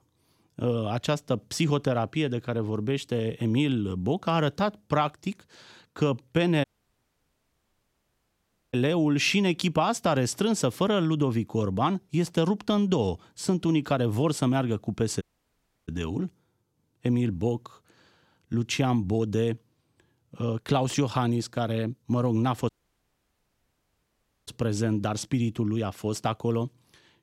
această psihoterapie de care vorbește Emil Boc a arătat practic că PNL-ul și în echipa asta restrânsă fără Ludovic Orban este ruptă în două. Sunt unii care vor să meargă cu PSD-ul, Emil Boc, Lucian Bode... Claus Iohannis, care, mă rog, n-a fost prezent, dar spiritul lui a fost acolo.